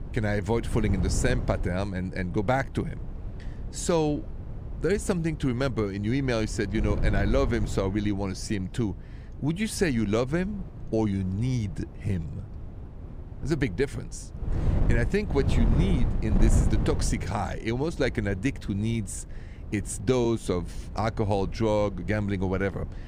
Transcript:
can I avoid falling in the same pattern and and go back to him? So there is something to remember in your email. you said, you know, and I love him, so I really want to see him too. Would you say you love him or you need him? There's a big difference. And I think what you need in this is the toxic high, almost like an addict who needs its dose of alcohol, drug, gambling, or whatever.